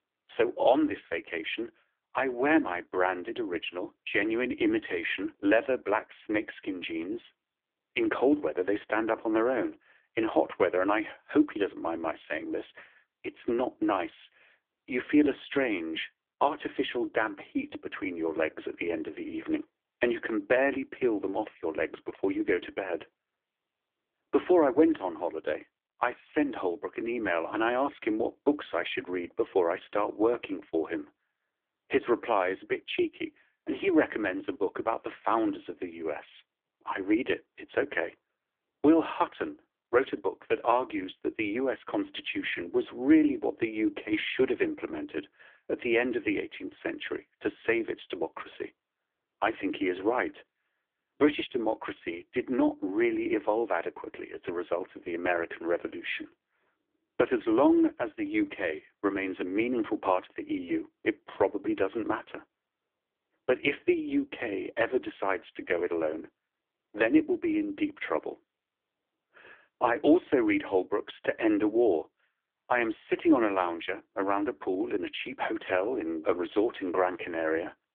So on this vacation, I wear my branded original, genuine imitation, leather black snakeskin jeans. In cold weather, they stand up on their own. In hot weather, and I hope he doesn't mind my saying this, it's not nice. You feel a strange, artificial damp heat between your legs at the end of the evening. And you can barely peel them off your legs before you go to bed. Before I went on holiday, I sent Holbrook an email and I ask him what books I should read before I start working for him. His reply is a bit cheeky, and he recommends a book about the founders of the U.S. I read it; it's okay. Will Hutton wrote a book that argues that the U.S. Constitution was really what the U.K. should have implemented at the end of the eighteenth century to save its democracy. I think he is right. British democracy did not really evolve adequately as a result of the American Revolution. But as long as the UK remains a meaningful part of the EU, it probably doesn't matter. But if the UK ever decides to go it alone, then it will be in deep trouble. I also read Holbrooke's To End a War. I am sitting on a lounger around a pool in a cheap hotel in a resort in Gran Canaria.